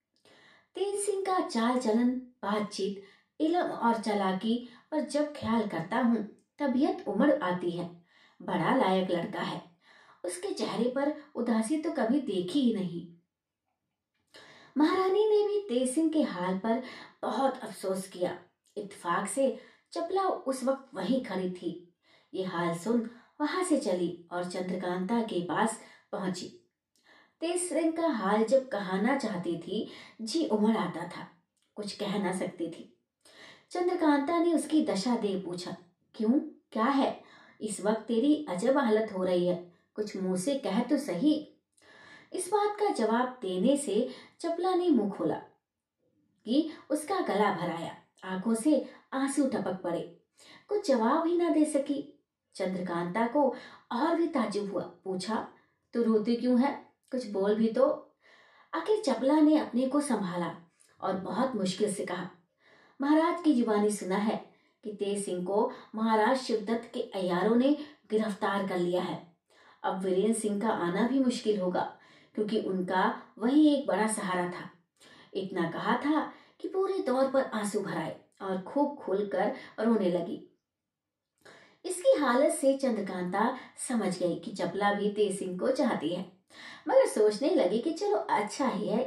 तेज सिंह का चाल चलन बातचीत इलम और चालाकी पर जब ख्याल करता हूँ तबियत उमड़ आती है बड़ा लायक लड़का है उसके चेहरे पर उदासी तो कभी देखी ही नहीं महारानी ने भी तेज सिंह के हाल पर बहुत अफसोस किया इतफाक से चपला उस वक्त वहीं खड़ी थी ये हाल सुन वहां से चली और चंद्रकांता के पास पहुंची का हाल जब कहाना चाहती थी जी उमड़ आता था कुछ कह ना सकती थी चंद्रकांता ने उसकी दशा देख पूछा क्यों क्या है इस वक्त तेरी अजब हालत हो रही है कुछ मुंह से कह तो सही इस बात का जवाब देने से चपला ने मुंह खोला उसका गला भराया आंखों से आंसू टपक पड़े कुछ जवाब ही ना दे सकी चंद्रकांता को और भी ताजुब हुआ पूछा तू तो रोती क्यों है कुछ बोल भी तो आखिर चपला ने अपने को संभाला और बहुत मुश्किल से कहा महाराज की जुबानी सुना है कि तेज सिंह को महाराज शिवदत्त के अयारों ने गिरफ्तार कर लिया है अब वीरेंद्र सिंह का आना भी मुश्किल होगा क्योंकि उनका वही एक बड़ा सहारा था इतना कहा था कि पूरे तौर पर आंसू भराए और खूब खोलकर कर रोने लगी इसकी हालत से चंद्रकांता समझ गई कि चपला भी तेज सिंह को चाहती है मगर सोचने लगी कि चलो अच्छा ही है